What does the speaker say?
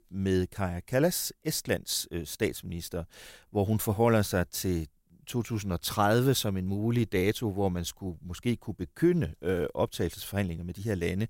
med Kaja Kallas, Estlands øh, statsminister, hvor hun forholder sig til... 2030 som en mulig dato, hvor man skulle, måske kunne begynde øh, optagelsesforhandlinger med de her lande.